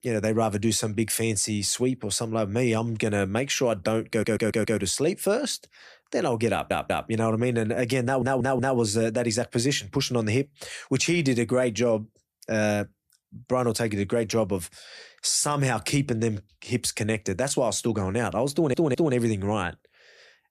you know they rather do some big fancy sweep or something like me I'm gonna make sure I don't go to sleep first then I'll get up you know what I mean and again that was uh, that exact position pushing on the hip which he did a great job. Uh, Brian will take it a great job of somehow keeping them hips connected. That's why I was still going out. I was doing everything right,